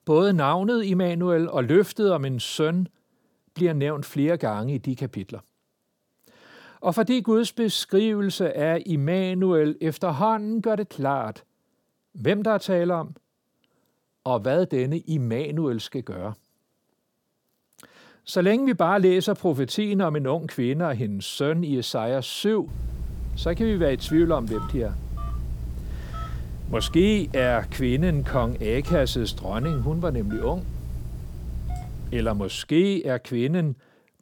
både navnet Immanuel og løftet om en søn bliver nævnt flere gange i de kapitler. Og fordi Guds beskrivelse af Immanuel efterhånden gør det klart, hvem der er tale om, og hvad denne Immanuel skal gøre. Så længe vi bare læser profetien om en ung kvinde og hendes søn i Isaiah 7, så kan vi være i tvivl om, hvem de er. Måske er kvinden kong Akasses dronning, hun var nemlig ung. Eller måske er kvinden